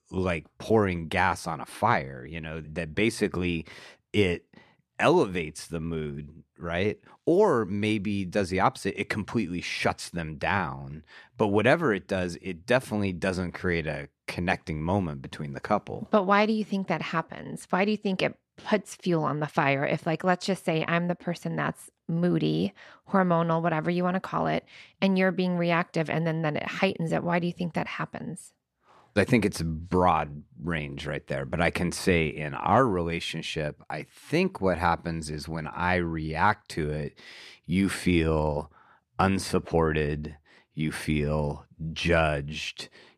like pouring gas on a fire, you know, that basically it elevates the mood right or maybe does the opposite it completely shuts them down but whatever it does it definitely doesn't create a connecting moment between the couple but why do you think that happens why do you think it puts fuel on the fire if like let's just say i'm the person that's moody hormonal whatever you want to call it and you're being reactive and then then it heightens it why do you think that happens i think it's a broad range right there but i can say in our relationship i think what happens is when i react to it you feel unsupported you feel judged